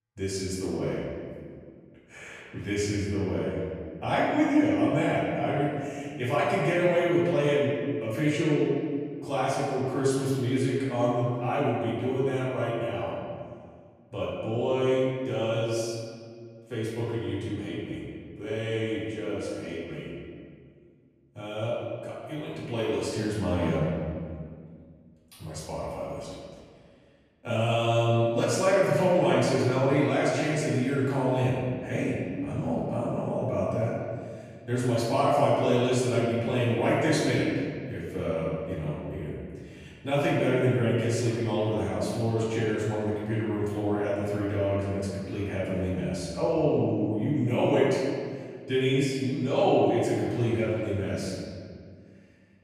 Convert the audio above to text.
This is the way. This is the way. I'm with you on that. I would, if I could get away with playing official classical Christmas music on the, I would be doing that right now. But boy, does Facebook and YouTube hate me. They just hate me. Copy uh, link to playlist. Here's my uh, my Spotify list. Um, let's light up the phone line. Says Melody. Last chance of the year to call in. Hey, I'm all, I'm all about that. There's my Spotify playlist that I'd be playing right this minute. If uh, you know, you know, nothing better than grandkids sleeping all over the house. Floors, chairs, one on the computer room floor, add the three dogs, and it's a complete heavenly mess. Oh, you know it, Denise. You know it's a complete heavenly mess.